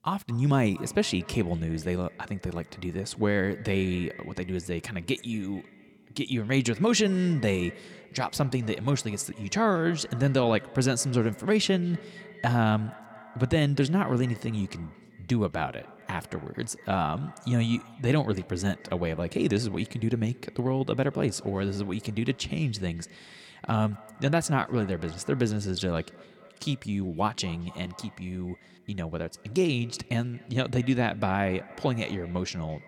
Often you might, especially cable news, they I think they like to do this where they what they do is they kind of get you get you enraged with emotion. They drop something that emotionally gets you charged, and then they'll like present some sort of information. Um, but then there's not really anything you can do about it afterwards. Um, you know, you, they don't really present a way of like, hey, this is what you can do to make the world a better place, or this is what you can do to change things. Um, and that's not really their business. Their business is to like. Keep you watching and keep you, you know, whether it's engaged. And, you know, they do that by pulling at your emotional